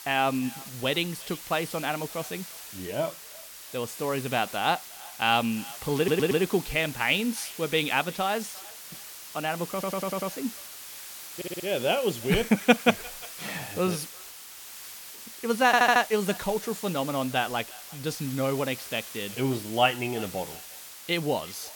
um, weddings took place on Animal Crossing. Yeah, there were stories about that. Um, political campaigns were being advertised on Animal Crossing. Yeah, that was weird. yeah, it was. It was that. It was the cultural phenomenon that like just no one expected. It was lightning in a bottle it was